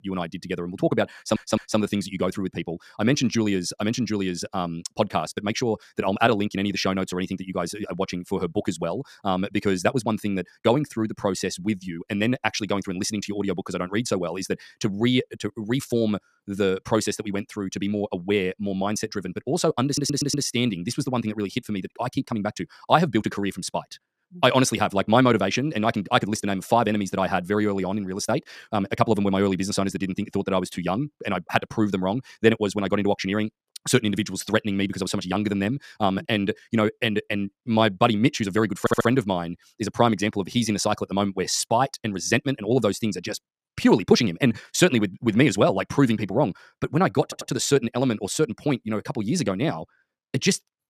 you and I did together, and we'll talk about some of the things that you go through with people. I mentioned Julia's I mentioned Julia's um, podcast, but make sure that I'll add a link in any of the show notes or anything that you guys are watching for her book as well, um, because that was one thing that going through the process with you and then actually going through and listening to your audiobook because I don't read so well is that to. Re- to reform the process that we went through to be more aware more mindset driven but also understanding this was the one thing that really hit for me that i keep coming back to i have built a career from spite mm-hmm. i honestly have like my motivation and i can i could list the name of five enemies that i had very early on in real estate um, a couple of them were my early business owners that didn't think thought that i was too young and i had to prove them wrong then it was when i got into auctioneering certain individuals threatening me because i was so much younger than them um, and you know and and my buddy mitch who's a very good friend of mine is a prime example of he's in a cycle at the moment where spite and resentment and all of those things are just purely pushing him and certainly with with me as well like proving people wrong but when i got to the certain element or certain point you know a couple of years ago now it just